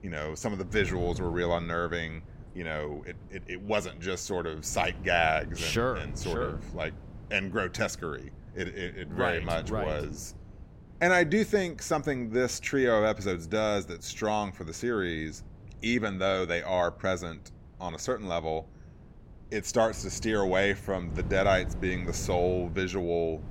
you know some of the visuals were real unnerving you know it it it wasn't just sort of sight gags and, sure, and sort sure. of like and grotesquery. it it it very right, much right. was and I do think something this trio of episodes does that's strong for the series, even though they are present on a certain level, it starts to steer away from the deadites being the sole visual